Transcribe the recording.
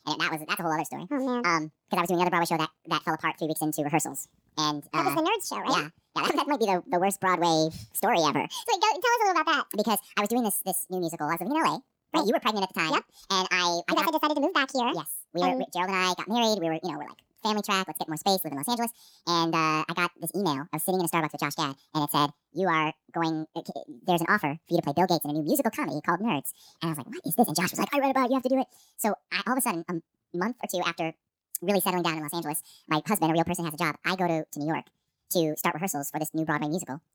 And it, that was that's a whole other story. Oh man. Um because I was doing another Broadway show that that fell apart 3 weeks into rehearsals. And uh, That was the Nerds show, right? Yeah. Yeah, that that might be the the worst Broadway story ever. So wait, go tell us a little about that. Because I was doing this this new musical. I was living in LA. Right. right you were pregnant at the time yep and i, I you guys got, had decided to move back here yes we were we, gerald and i got married we were you know we're like family track let's get more space live in los angeles and uh, i got this email i was sitting in a starbucks with josh Gad. and it said you are going uh, there's an offer for you to play bill gates in a new musical comedy called nerds and i was like what is this and josh was like i read about it you have to do it so I all of a sudden, a month or two after really settling down in Los Angeles, my husband, a real person, has a job. I go to, to New York to start rehearsals for this new Broadway musical